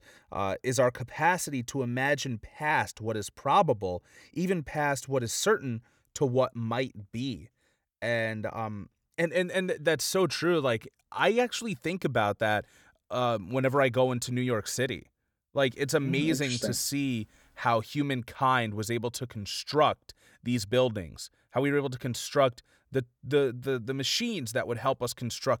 uh, is our capacity to imagine past what is probable, even past what is certain to what might be, and um, and and and that's so true. Like I actually think about that uh, whenever I go into New York City, like it's amazing to see how humankind was able to construct these buildings. How we were able to construct the, the the the machines that would help us